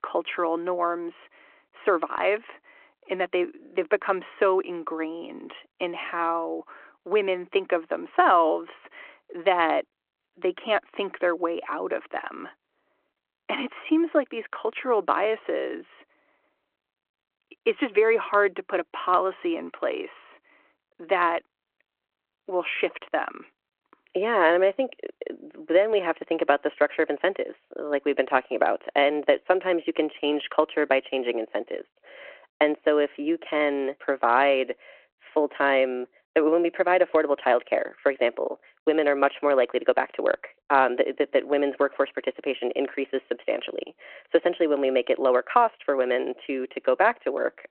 cultural norms survive, in that they they've become so ingrained in how women think of themselves that they can't think their way out of them. And it seems like these cultural biases it's just very hard to put a policy in place that will shift them. Yeah, and I mean I think then we have to think about the structure of incentives like we've been talking about and that sometimes you can change culture by changing incentives. And so if you can provide full-time when we provide affordable childcare, for example, women are much more likely to go back to work, um, th- th- that women's workforce participation increases substantially. So essentially, when we make it lower cost for women to, to go back to work,